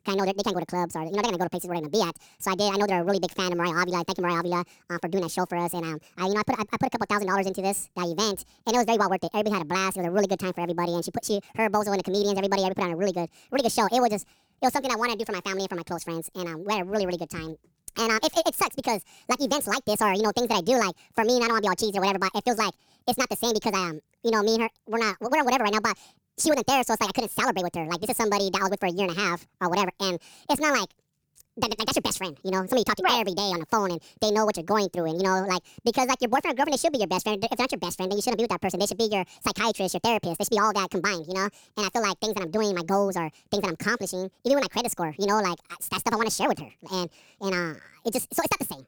Because I know they can't go to clubs or, you know, they're going to go to places where they're going to be at. So I did. I know they're a really big fan of Mariah Avila. And thank you, Mariah Avila, uh, for doing that show for us. And, um, I you know, I put I, I put a couple thousand dollars into this, that event, and it was very well worth it. Everybody had a blast. It was a really good time for everybody. And she put, she, her, Bozo, and the comedians, everybody, everybody put on a really good, really good show. It was just. It was something I wanted to do for my family and for my close friends, and um, we had a really, really good time. And um, if it, it, it sucks because like events like this or you know things that I do, like for me, and I don't want to be all cheesy or whatever, but it feels like it's not the same because I um, you know, me and her we're not we're on whatever right now, but she wasn't there, so it's like I couldn't celebrate with her. Like this is somebody that I was with for a year and a half or whatever, and it's not like. That, that, like that's your best friend, you know. Somebody you talk to right. every day on the phone, and they know what you're going through, and you know, like because like your boyfriend or girlfriend, they should be your best friend. If they're not your best friend, then you shouldn't be with that person. They should be your psychiatrist, your therapist. They should be all that combined, you know. And I feel like things that I'm doing, my goals, or things that I'm accomplishing, even with my credit score, you know, like I, that's stuff, I want to share with her, and and uh, it just so it's not the same,